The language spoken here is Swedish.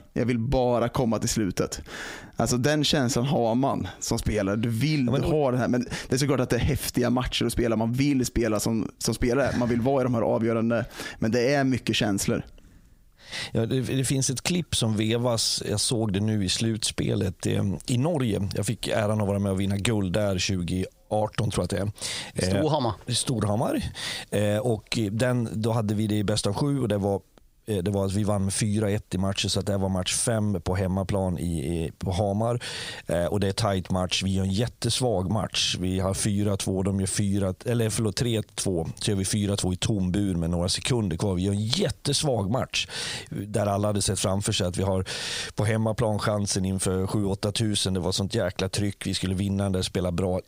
Jag ville bara komma till slutet. Alltså den känslan har man som spelare, du vill ja, men... ha det här, men det är så klart att det är häftiga matcher att spela, man vill spela som, som spelare, man vill vara i de här avgörande, men det är mycket känslor. Ja, det, det finns ett klipp som vevas, jag såg det nu i slutspelet, eh, i Norge. Jag fick äran att vara med och vinna guld där 2018 tror jag att det är. Eh, Storhammar. Storhammar. Eh, och den, då hade vi det i bäst av sju och det var det var att vi vann med 4-1 i matchen så att det här var match 5 på hemmaplan i, i Hamar. Eh, och det är tight match. Vi gör en jättesvag match. Vi har 4-2, de gör 4, eller förlåt, 3-2, så gör vi 4-2 i tombur med några sekunder kvar. Vi gör en jättesvag match, där alla hade sett framför sig att vi har på hemmaplan chansen inför 7-8000. Det var sånt jäkla tryck, vi skulle vinna där spela bra.